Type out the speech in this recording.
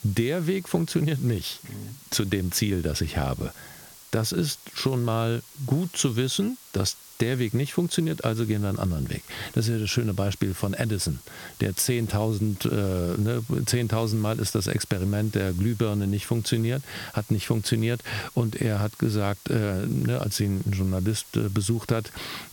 der Weg funktioniert nicht zu dem Ziel, das ich habe. Das ist schon mal gut zu wissen, dass der Weg nicht funktioniert, also gehen wir einen anderen Weg. Das ist ja das schöne Beispiel von Edison, der 10.000, äh, ne, 10.000 Mal ist das Experiment der Glühbirne nicht funktioniert, hat nicht funktioniert. Und er hat gesagt, äh, ne, als ihn ein Journalist äh, besucht hat,